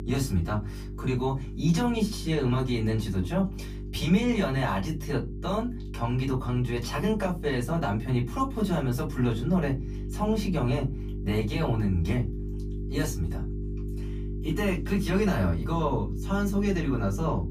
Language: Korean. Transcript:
이었습니다. 그리고 이정희 씨의 음악이 있는 지도죠. 비밀연애 아지트였던 경기도 광주의 작은 카페에서 남편이 프로포즈하면서 불러준 노래 성시경의 내게 네 오는 게 이었습니다. 이때 그 기억이 나요. 이거 사연 소개해드리고 나서